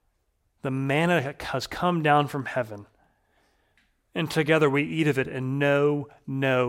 The manna has come down from heaven, and together we eat of it and know no